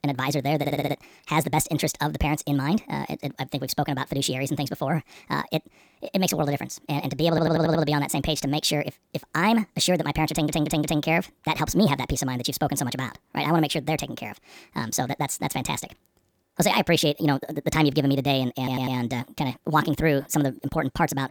an advisor there that has the best interest of the parents in mind uh, it, it, i think we've spoken about fiduciaries and things before uh, it it makes a world of difference and, and to be able to be on that same page to make sure if if I'm assured that my parents are taken care of, that helps me have that peace of mind that you've spoken so much about, right? I want to make sure that they're taken care of, Um, so that that's that's fantastic. I'll say I appreciate you know the, the time you've given me today and and uh, kind of walking through some of the important parts about